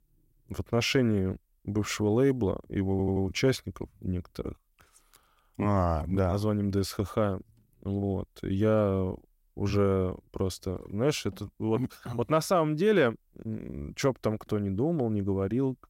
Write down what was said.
в отношении бывшего лейбла его участников некоторых. А, да. А ДСХХ. Вот я. Уже просто, знаешь, это... вот, вот на самом деле, что бы там кто ни думал, не говорил,